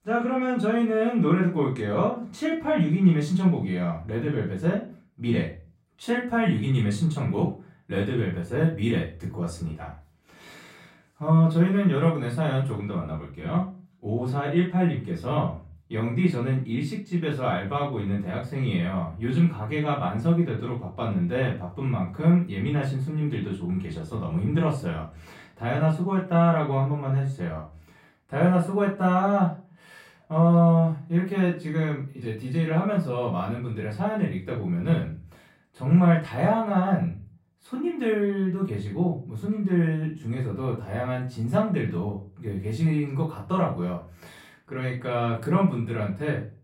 자, 그러면 저희는 노래 듣고 올게요. 7862님의 신청곡이에요. 레드벨벳의 미래. 7862님의 신청곡. 레드벨벳의 미래. 듣고 왔습니다. 어, 저희는 여러분의 사연 조금 더 만나볼게요. 5418님께서 영디 저는 일식집에서 알바하고 있는 대학생이에요. 요즘 가게가 만석이 되도록 바빴는데 바쁜 만큼 예민하신 손님들도 조금 계셔서 너무 힘들었어요. 다연아 수고했다라고 한 번만 해주세요. 다연아 수고했다. 어~ 이렇게 지금 이제 디제를 하면서 많은 분들의 사연을 읽다 보면은 정말 다양한 손님들도 계시고 뭐 손님들 중에서도 다양한 진상들도 계신 것 같더라고요. 그러니까, 그런 분들한테